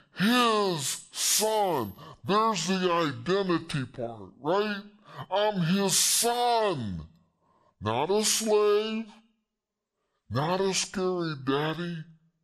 his son. There's the identity part, right? I'm his son. Not a slave. Not a scary daddy.